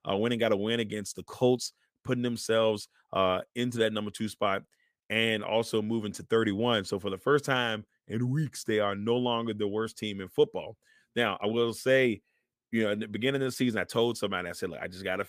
went winning got a win against the colts putting themselves uh into that number two spot and also moving to 31 so for the first time in weeks they are no longer the worst team in football now i will say you know in the beginning of the season i told somebody i said look i just got a